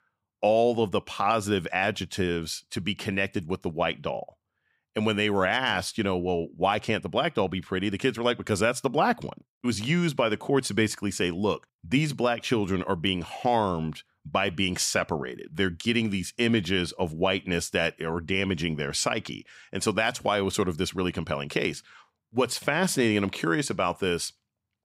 all of the positive adjectives to be connected with the white doll and when they were asked you know well why can't the black doll be pretty the kids were like because that's the black one it was used by the courts to basically say look these black children are being harmed by being separated. They're getting these images of whiteness that are damaging their psyche. And so that's why it was sort of this really compelling case. What's fascinating and I'm curious about this,